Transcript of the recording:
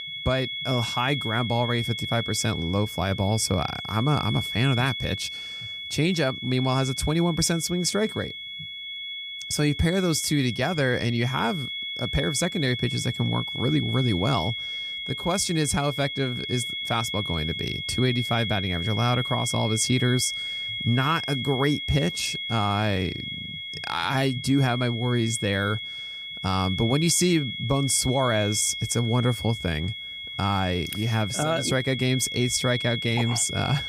but a high ground ball rate, fifty five percent, low fly ball. So I, I'm, a, I'm a fan of that pitch. Changeup, meanwhile, has a twenty one percent swing strike rate. So you pair those two together, and you have a pair of secondary pitches that can work really, really well. The question is, how effective is fastball going to be? Two eighty five batting average allowed across all of his heaters. Not a great pitch. Uh, I I do have my worries there. Um, but when you see Bon Suarez, it's a wonderful thing. Uh, you have uh, seven strikeout games, eight strikeout games, uh,